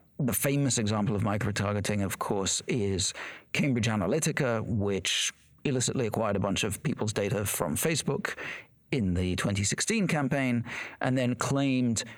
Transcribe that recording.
the famous example of micro targeting, of course, is. Cambridge Analytica which illicitly acquired a bunch of people's data from Facebook in the 2016 campaign and then claimed